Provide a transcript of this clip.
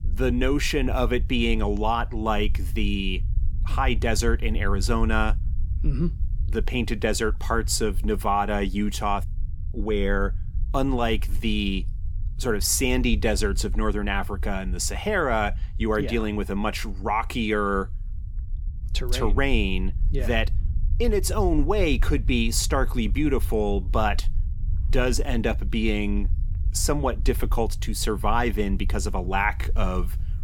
the notion of it being a lot like the high desert in Arizona, mm-hmm. the painted desert parts of Nevada, Utah, where unlike the sort of sandy deserts of Northern Africa and the Sahara, you are yeah. dealing with a much rockier terrain, terrain yeah. that in its own way could be starkly beautiful, but does end up being somewhat difficult to survive in because of a lack of